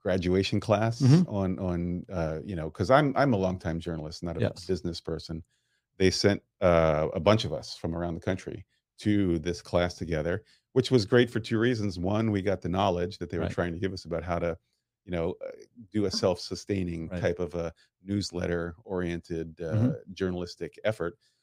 class mm-hmm. on, on uh, you know because I'm, I'm a longtime journalist not a yes. business person they sent uh, a bunch of us from around the country to this class together which was great for two reasons one we got the knowledge that they right. were trying to give us about how to you know do a self-sustaining right. type of a newsletter oriented uh, mm-hmm. journalistic effort